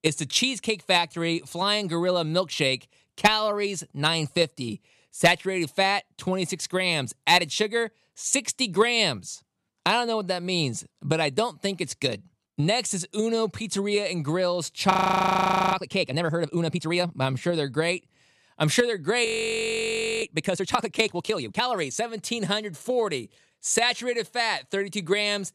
is the cheesecake factory flying gorilla milkshake calories 950 Saturated fat, 26 grams. Added sugar, 60 grams. I don't know what that means, but I don't think it's good. Next is Uno Pizzeria and Grills chocolate cake. I never heard of Uno Pizzeria, but I'm sure they're great. I'm sure they're great because their chocolate cake will kill you. Calories, 1,740. Saturated fat, 32 grams.